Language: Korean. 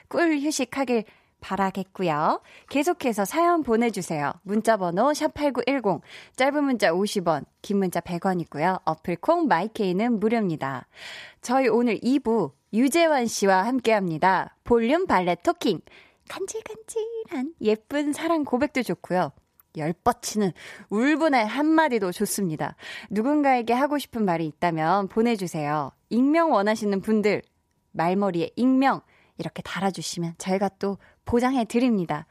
휴식하길 바라겠고요. 계속해서 사연 보내주세요. 문자번호 샵8910, 짧은 문자 50원, 긴 문자 100원 이고요 어플콩 마이케이는 무료입니다. 저희 오늘 2부 유재환 씨와 함께합니다. 볼륨 발렛 토킹. 간질간질한 예쁜 사랑 고백도 좋고요. 열 뻗치는 울분의 한마디도 좋습니다. 누군가에게 하고 싶은 말이 있다면 보내주세요. 익명 원하시는 분들, 말머리에 익명 이렇게 달아주시면 저희가 또 보장해 드립니다.